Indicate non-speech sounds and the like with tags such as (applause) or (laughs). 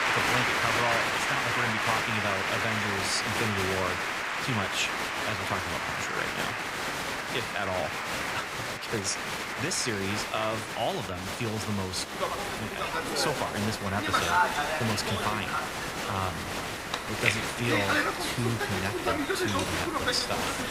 It's a blanket coverall. It's not like we're going to be talking about Avengers Infinity War too much as we're talking about Punisher right now, if at all. (laughs) because this series of all of them feels the most, so far in this one episode, the most confined. Um, it doesn't feel too connected to the Netflix stuff